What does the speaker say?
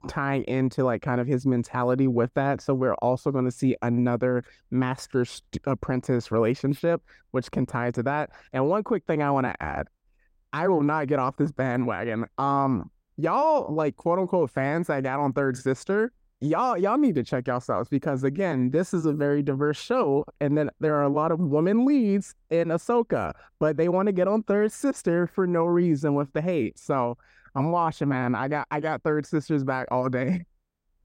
tie into like kind of his mentality with that. So we're also going to see another master st- apprentice relationship, which can tie to that. And one quick thing I want to add, I will not get off this bandwagon. Um y'all like quote unquote fans I got on third sister. Y'all, y'all need to check yourselves because again, this is a very diverse show, and then there are a lot of women leads in Ahsoka, but they want to get on Third Sister for no reason with the hate. So I'm washing, man. I got I got Third Sisters back all day.